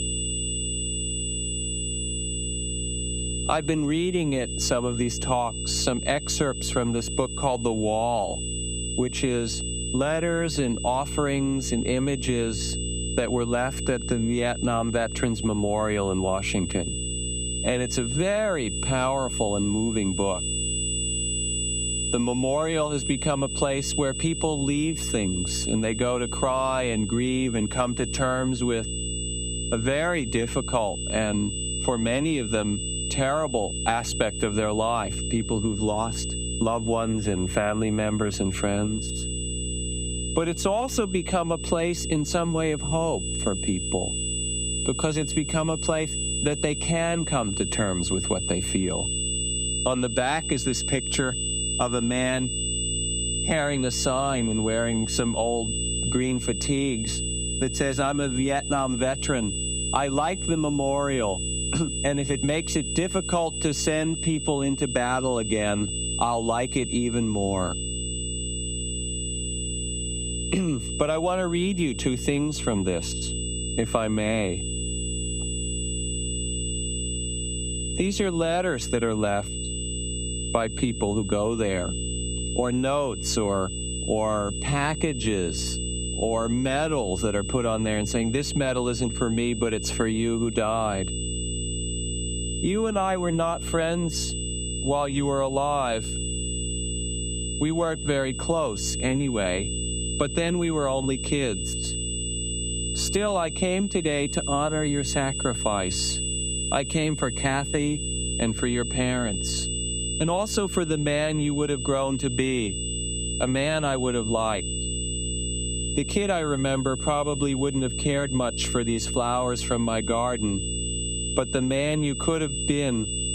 I've been reading it some of these talks some excerpts from this book called The Wall which is letters and offerings and images that were left at the Vietnam Veterans Memorial in Washington and it's a very powerful and moving book. The memorial has become a place where people leave things and they go to cry and grieve and come to terms with a very difficult and for many of them Terrible aspect of their life, people who've lost loved ones and family members and friends. But it's also become a place in some way of hope for people, because it's become a place that they can come to terms with what they feel. On the back is this picture of a man carrying a sign and wearing some old green fatigues that says, I'm a Vietnam veteran. I like the memorial. And if it makes it difficult to send people into battle again, I'll like it even more. but I want to read you two things from this, if I may. These are letters that are left by people who go there, or notes, or, or packages, or medals that are put on there and saying, This medal isn't for me, but it's for you who died. You and I were not friends while you were alive. We weren't very close, anyway, but then we were only kids. Still, I came today to honor your sacrifice. I came for Kathy and for your parents, and also for the man you would have grown to be a man I would have liked. The kid I remember probably wouldn't have cared much for these flowers from my garden. But the man you could have been